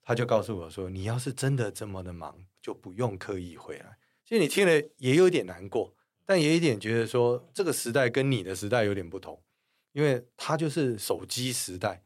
他就告诉我说：“你要是真的这么的忙，就不用刻意回来。”其实你听了也有点难过，但也一点觉得说这个时代跟你的时代有点不同，因为他就是手机时代，